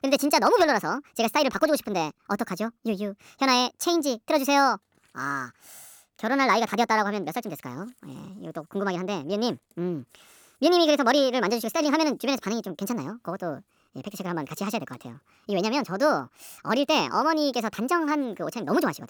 근데 진짜 너무 별로라서 제가 스타일을 바꿔 주고 싶은데 어떡하죠? 유유 현아의 체인지 틀어 주세요. 아. 결혼할 나이가 다 되었다라고 하면 몇 살쯤 됐을까요? 예. 이것도 궁금하긴 한데 미연 님. 음. 미유님이 그래서 머리를 만져주시고 스타일링하면은 주변에서 반응이 좀 괜찮나요? 그것도 예, 팩트 체크를 한번 같이 하셔야 될것 같아요. 이게 왜냐하면 저도 어릴 때 어머니께서 단정한 그 옷차림 너무